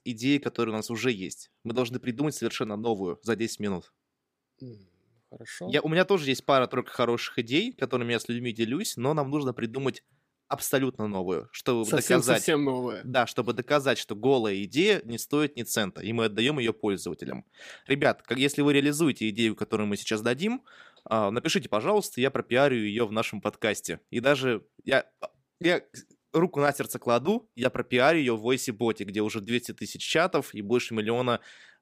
идеи, которые у нас уже есть. Мы должны придумать совершенно новую за 10 минут. Хорошо. Я, у меня тоже есть пара тройка хороших идей, которыми я с людьми делюсь, но нам нужно придумать. Абсолютно новую, чтобы совсем, доказать, совсем новая да, чтобы доказать, что голая идея не стоит ни цента, и мы отдаем ее пользователям. Ребят, как если вы реализуете идею, которую мы сейчас дадим, напишите, пожалуйста, я пропиарю ее в нашем подкасте. И даже я, я руку на сердце кладу, я пропиарю ее в Войсе боте где уже 200 тысяч чатов и больше миллиона,